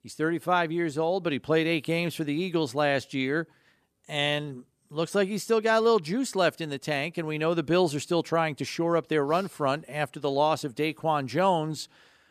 He's 35 years old, but he played eight games for the Eagles last year. And looks like he's still got a little juice left in the tank. And we know the Bills are still trying to shore up their run front after the loss of Daquan Jones